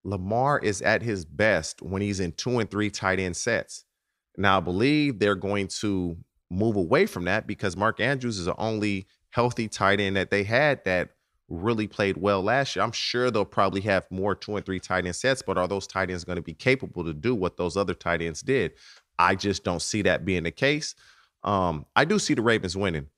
lamar is at his best when he's in two and three tight end sets now i believe they're going to Move away from that because Mark Andrews is the only healthy tight end that they had that really played well last year. I'm sure they'll probably have more two and three tight end sets, but are those tight ends going to be capable to do what those other tight ends did? I just don't see that being the case. Um, I do see the Ravens winning,